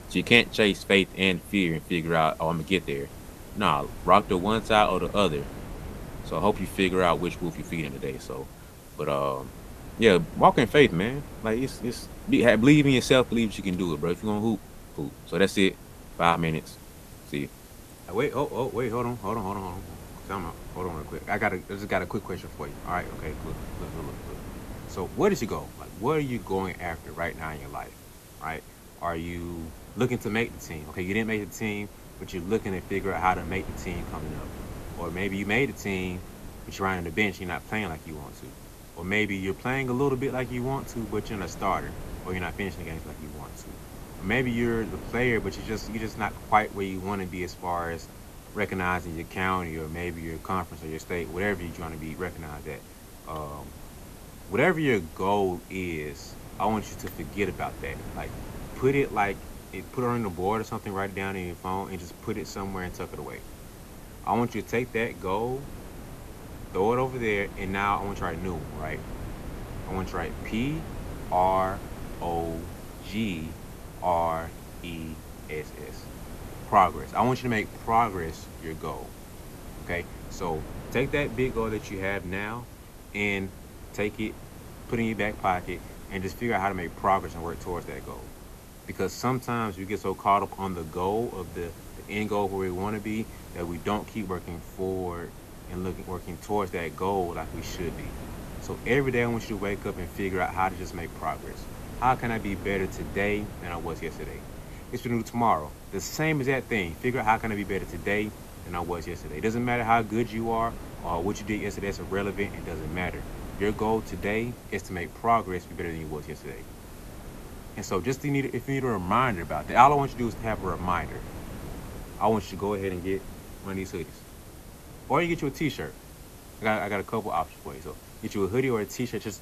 So you can't chase faith and fear and figure out, oh, I'm gonna get there. No, nah, rock the one side or the other. So, I hope you figure out which wolf you're feeding today. So, but, um, yeah, walk in faith, man. Like, it's it's be believe in yourself, believe that you can do it, bro. If you're gonna hoop, hoop. So, that's it. Five minutes. See you. Wait, oh, oh, wait, hold on, hold on, hold on, hold on. Hold on, hold on, real quick. I gotta just got a quick question for you. All right, okay, look, look, look, look. So, where does it go? Like, what are you going after right now in your life, right? Are you looking to make the team okay you didn't make the team but you're looking to figure out how to make the team coming up or maybe you made the team but you're on the bench and you're not playing like you want to or maybe you're playing a little bit like you want to but you're not a starter or you're not finishing the games like you want to or maybe you're the player but you just you're just not quite where you want to be as far as recognizing your county or maybe your conference or your state whatever you're trying to be recognized at um whatever your goal is i want you to forget about that like put it like Put it on the board or something. Write it down in your phone and just put it somewhere and tuck it away. I want you to take that goal, throw it over there, and now I want you to try a new one, right? I want you to write P R O G R E S S, progress. I want you to make progress your goal. Okay, so take that big goal that you have now and take it, put it in your back pocket, and just figure out how to make progress and work towards that goal because sometimes we get so caught up on the goal of the the end goal of where we want to be that we don't keep working forward and looking working towards that goal like we should be so every day i want you to wake up and figure out how to just make progress how can i be better today than i was yesterday it's your new tomorrow the same as that thing figure out how can i be better today than i was yesterday It doesn't matter how good you are or what you did yesterday that's irrelevant it doesn't matter your goal today is to make progress be better than you was yesterday and so, just to need, if you need a reminder about that, all I want you to do is to have a reminder. I want you to go ahead and get one of these hoodies, or you get you a T-shirt. I got, I got a couple options for you. So, get you a hoodie or a T-shirt, just,